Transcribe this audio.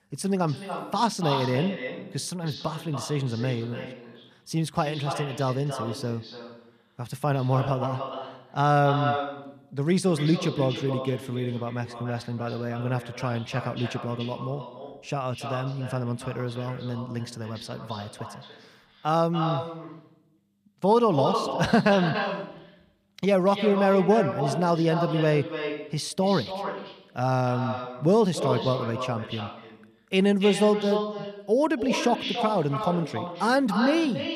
It's something I'm fascinated in because sometimes baffling decisions are made and it seems quite interesting to delve into. So i will have to find out more about that. Um, the resource Lucha blog is really good for reading about Mexican wrestling, by the way. I'm going to have to try and check out Lucha blog a lot more. Shout out to them. You can find them on Twitter as well and then links to their website via Twitter. Forward um, or lost? yeah, Rocky Romero won and is now the NWA historic, um, world historic welterweight champion in a result that audibly shocked the crowd and the commentary and me